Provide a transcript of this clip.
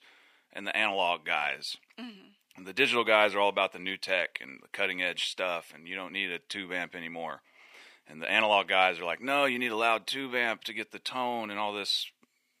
and the analog guys. Mm-hmm. And the digital guys are all about the new tech and the cutting edge stuff, and you don't need a tube amp anymore. And the analog guys are like, no, you need a loud tube amp to get the tone and all this.